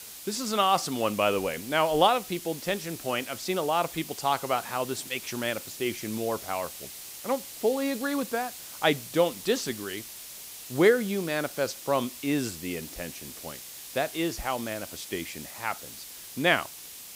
This is an awesome one, by the way. Now, a lot of people, tension point, I've seen a lot of people talk about how this makes your manifestation more powerful. I don't fully agree with that. I don't disagree. Where you manifest from is the intention point. That is how manifestation happens. Now,